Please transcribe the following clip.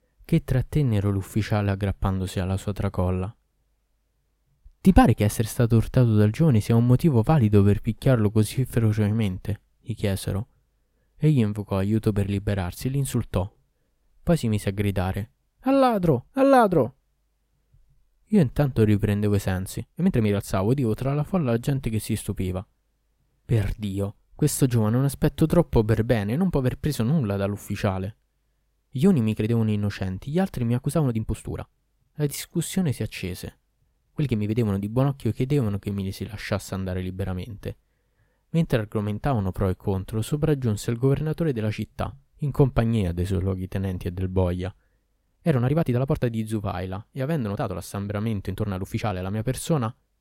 che trattennero l'ufficiale aggrappandosi alla sua tracolla. Ti pare che essere stato urtato dal giovane sia un motivo valido per picchiarlo così ferocemente? gli chiesero. Egli invocò aiuto per liberarsi e li insultò, poi si mise a gridare Al ladro! Al ladro! Io intanto riprendevo i sensi e mentre mi rialzavo divo tra la folla a gente che si stupiva. Per Dio, questo giovane è un aspetto troppo per bene e non può aver preso nulla dall'ufficiale. Gli uni mi credevano innocenti, gli altri mi accusavano di impostura. La discussione si accese. Quelli che mi vedevano di buon occhio chiedevano che mi si lasciasse andare liberamente. Mentre argomentavano pro e contro, sopraggiunse il governatore della città, in compagnia dei suoi luoghi tenenti e del boia. Erano arrivati dalla porta di Zubaila e avendo notato l'assambramento intorno all'ufficiale e alla mia persona,